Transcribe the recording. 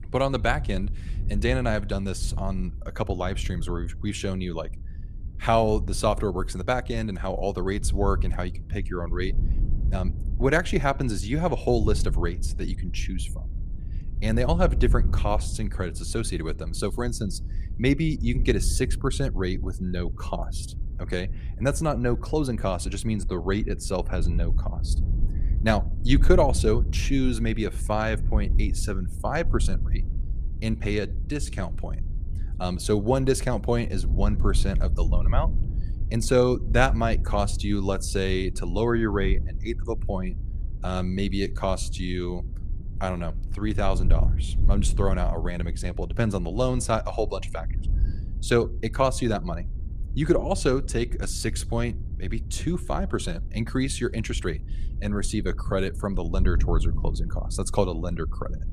but on the back end and dan and i have done this on a couple live streams where we've shown you like how the software works in the back end and how all the rates work and how you can pick your own rate um, what actually happens is you have a whole list of rates that you can choose from and they all have different costs and credits associated with them so for instance maybe you can get a 6% rate with no cost okay and that's not no closing cost it just means the rate itself has no cost now you could also choose maybe a 5.875% rate and pay a discount point. Um, so one discount point is one percent of the loan amount, and so that might cost you. Let's say to lower your rate an eighth of a point, um, maybe it costs you, I don't know, three thousand dollars. I'm just throwing out a random example. It depends on the loan side, a whole bunch of factors. So it costs you that money. You could also take a six point, maybe two percent, increase your interest rate and receive a credit from the lender towards your closing costs. That's called a lender credit.